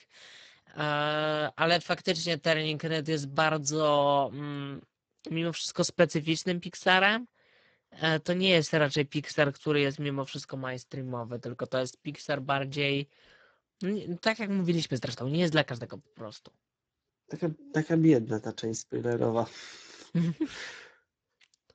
Ale faktycznie ten jest bardzo mimo wszystko specyficznym Pixarem. To nie jest raczej Pixar, który jest mimo wszystko mainstreamowy, tylko to jest Pixar bardziej. Tak jak mówiliśmy zresztą, nie jest dla każdego po prostu. Taka, taka biedna ta część spoilerowa.